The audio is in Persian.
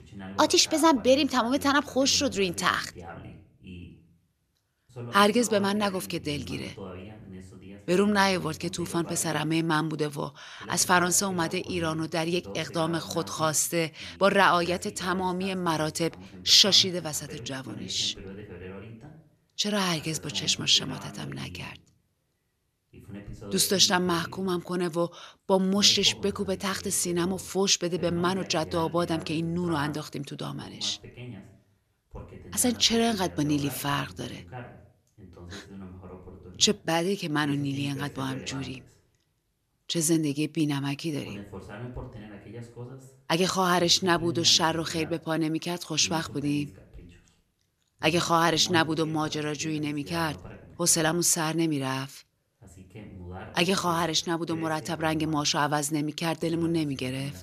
آتیش بزن بریم تمام تنم خوش شد رو این تخت هرگز به من نگفت که دلگیره بروم نه که طوفان پسر امه من بوده و از فرانسه اومده ایران و در یک اقدام خودخواسته با رعایت تمامی مراتب شاشید وسط جوانیش چرا هرگز با چشم شماتتم نکرد؟ دوست داشتم محکومم کنه و با مشتش بکوبه تخت سینم و فوش بده به من و جد آبادم که این نور رو انداختیم تو دامنش. اصلا چرا انقدر با نیلی فرق داره؟ چه بده که من و نیلی اینقدر با هم جوریم. چه زندگی بی نمکی داریم. اگه خواهرش نبود و شر و خیر به پا نمی کرد خوشبخت بودیم. اگه خواهرش نبود و ماجراجویی نمی کرد و سر نمیرفت؟ اگه خواهرش نبود و مرتب رنگ ماشو عوض نمی کرد دلمون نمی